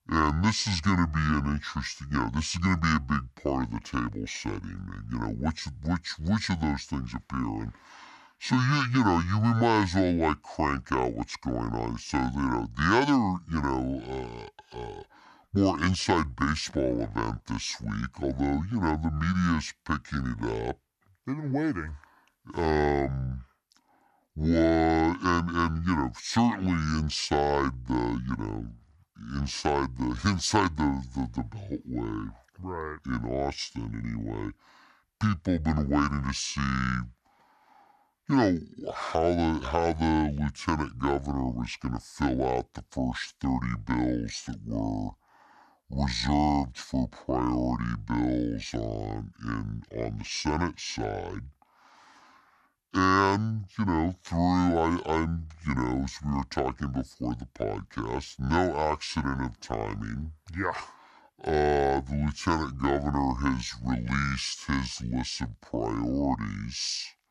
And this is going to be an interesting, you know, this is going to be a big part of the table setting, you know, which which which of those things appear, and so you you know, you we might as well like crank out what's going on. So you know, the other you know, uh, uh, more inside baseball event this week, although you know, the media is picking it up. They've been waiting. Um, wha- and and you know, certainly inside the you know inside the inside the, the the beltway right in Austin anyway. People have been waiting to see, you know, how the how the lieutenant governor was going to fill out the first thirty bills that were reserved for priority bills on in on the Senate side. And, you know, through I I'm, you know, as we were talking before the podcast, no accident of timing. Yeah. Uh, the lieutenant governor has released his list of priorities.